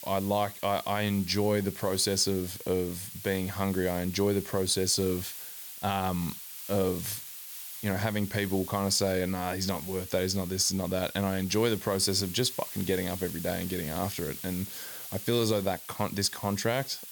I like I, I enjoy the process of of being hungry. I enjoy the process of um, of you know, having people kind of say, "and nah, he's not worth that, he's not this, he's not that. And I enjoy the process of just fucking getting up every day and getting after it. And I feel as though that con- this contract